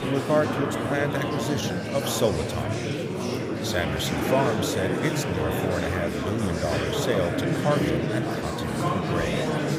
in regard to its planned acquisition of Soliton. Sanderson Farms said it's near a four and a half billion dollar sale to Cargill and Continental Grain.